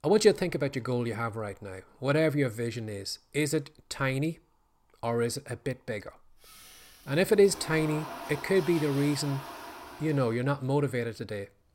i want you to think about your goal you have right now whatever your vision is is it tiny or is it a bit bigger and if it is tiny it could be the reason you know you're not motivated today